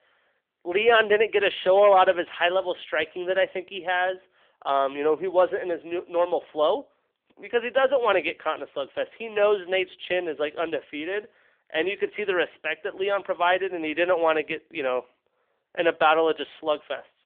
leon didn't get a show a lot of his high-level striking that i think he has. Um, you know, he wasn't in his normal flow because he doesn't want to get caught in a slugfest. he knows nate's chin is like undefeated. And you could see the respect that Leon provided, and he didn't want to get, you know, in a battle of just slugfests.